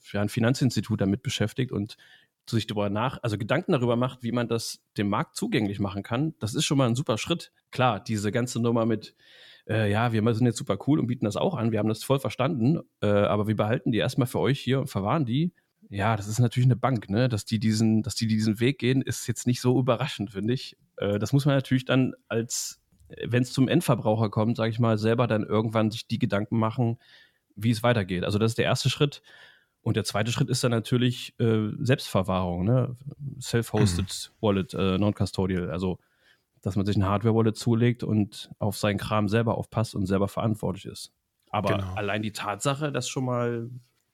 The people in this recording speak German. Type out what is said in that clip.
äh, ja, ein Finanzinstitut damit beschäftigt und sich darüber nach, also Gedanken darüber macht, wie man das dem Markt zugänglich machen kann, das ist schon mal ein super Schritt. Klar, diese ganze Nummer mit äh, ja, wir sind jetzt super cool und bieten das auch an, wir haben das voll verstanden, äh, aber wir behalten die erstmal für euch hier und verwahren die. Ja, das ist natürlich eine Bank, ne? Dass die diesen, dass die diesen Weg gehen, ist jetzt nicht so überraschend, finde ich. Das muss man natürlich dann als, wenn es zum Endverbraucher kommt, sage ich mal, selber dann irgendwann sich die Gedanken machen, wie es weitergeht. Also, das ist der erste Schritt. Und der zweite Schritt ist dann natürlich äh, Selbstverwahrung. Ne? Self-hosted mhm. Wallet, äh, Non-Custodial. Also, dass man sich ein Hardware-Wallet zulegt und auf seinen Kram selber aufpasst und selber verantwortlich ist. Aber genau. allein die Tatsache, dass schon mal